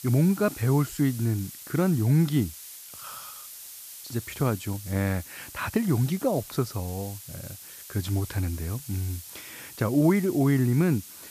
뭔가 배울 수 있는 그런 용기. 하. 진짜 필요하죠. 예. 다들 용기가 없어서, 에. 그러지 못하는데요. 음. 자, 5151님은,